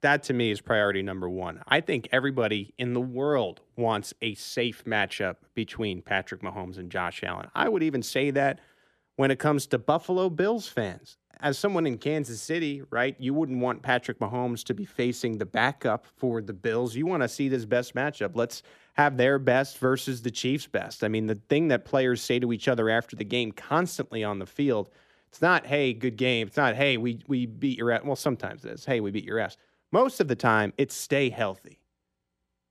that to me is priority number one. I think everybody in the world wants a safe matchup between Patrick Mahomes and Josh Allen. I would even say that when it comes to Buffalo Bills fans as someone in Kansas City, right you wouldn't want Patrick Mahomes to be facing the backup for the bills. you want to see this best matchup. Let's have their best versus the Chiefs best. I mean the thing that players say to each other after the game constantly on the field, it's not hey good game it's not hey we, we beat your ass well sometimes it's hey we beat your ass most of the time it's stay healthy